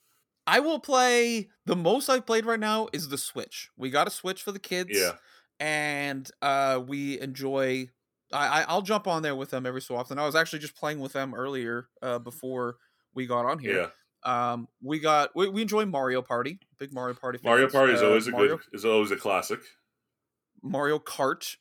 i will play the most i've played right now is the switch we got a switch for the kids yeah and uh we enjoy i, I i'll jump on there with them every so often i was actually just playing with them earlier uh before we got on here yeah. um we got we, we enjoy mario party big mario party fans. mario party uh, is always mario. a good is always a classic Mario Kart,